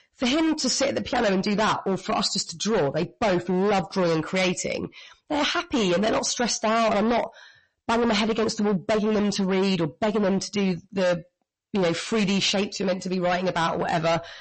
for him to sit at the piano and do that, or for us just to draw, they both love drawing and creating. They're happy and they're not stressed out. And I'm not banging my head against the wall, begging them to read or begging them to do the, you know, 3D shapes you're meant to be writing about or whatever.